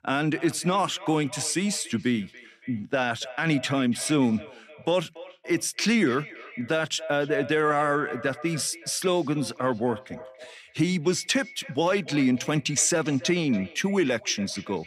and it's not going to cease to be that anytime soon, but it's clear that uh, there are that these slogans are working. He was tipped widely in 2017, two elections ago,